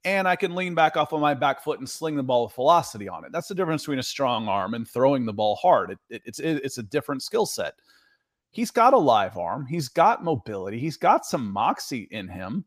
and I can lean back off of my back foot and sling the ball with velocity on it. That's the difference between a strong arm and throwing the ball hard. It, it, it's, it, it's a different skill set. He's got a live arm. He's got mobility. He's got some moxie in him.